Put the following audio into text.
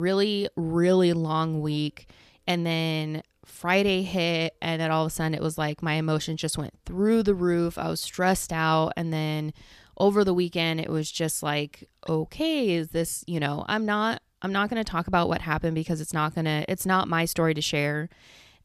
really really long week and then friday hit and then all of a sudden it was like my emotions just went through the roof i was stressed out and then over the weekend it was just like okay is this you know i'm not i'm not gonna talk about what happened because it's not gonna it's not my story to share